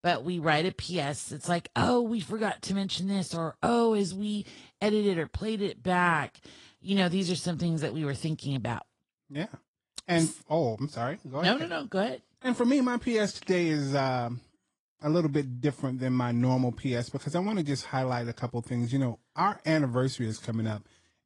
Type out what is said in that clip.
But we write a PS. It's like, oh, we forgot to mention this or oh, as we edited or played it back. You know, these are some things that we were thinking about. Yeah. And oh, I'm sorry. Go ahead. No, no, no. Go ahead. And for me, my PS today is um uh... A little bit different than my normal PS because I want to just highlight a couple of things. You know, our anniversary is coming up